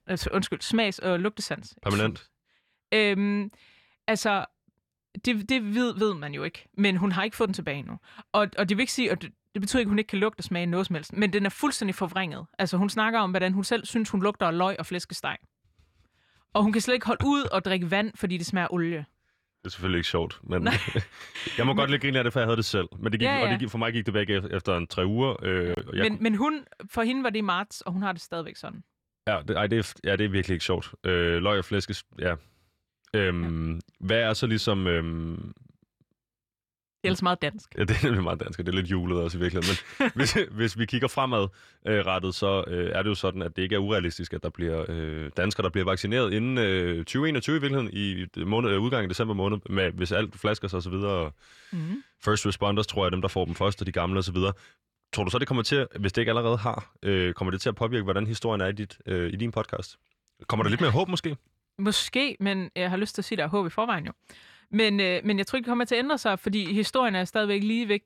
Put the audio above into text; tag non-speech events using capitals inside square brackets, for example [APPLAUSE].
og lugtesands. Permanent. Øhm, altså, det, det ved, ved man jo ikke, men hun har ikke fået den tilbage nu. Og, og det, vil ikke sige, at det, det betyder ikke, at hun ikke kan lugte og smage noget som men den er fuldstændig forvrænget. Altså, hun snakker om, hvordan hun selv synes, hun lugter løg og flæskesteg. Og hun kan slet ikke holde ud og drikke vand, fordi det smager olie. Det er selvfølgelig ikke sjovt, men. [LAUGHS] jeg må men... godt lige grine af det, for jeg havde det selv. Men det gik... ja, ja, ja. Og det gik... for mig gik det væk efter en tre uger. Øh, jeg... men, men hun for hende var det i marts, og hun har det stadigvæk sådan. Ja, det, Ej, det, er... Ja, det er virkelig ikke sjovt. Øh, løg og flæskes... Ja. Øhm, ja. Hvad er så ligesom. Øh... Det er altså meget dansk. Ja, det er meget dansk, og det er lidt julet også altså, i virkeligheden. Men [LAUGHS] hvis, hvis vi kigger fremadrettet, uh, så uh, er det jo sådan, at det ikke er urealistisk, at der bliver uh, danskere, der bliver vaccineret inden uh, 2021 virkelig, i virkeligheden, uh, uh, udgang i udgangen af december måned, med, hvis alt flasker sig osv. Mm. First responders tror jeg er dem, der får dem først, og de gamle osv. Tror du så, det kommer til, hvis det ikke allerede har, uh, kommer det til at påvirke, hvordan historien er i, dit, uh, i din podcast? Kommer der ja. lidt mere håb måske? Måske, men jeg har lyst til at sige, at der er håb i forvejen jo. Men, men jeg tror ikke, det kommer til at ændre sig, fordi historien er stadigvæk lige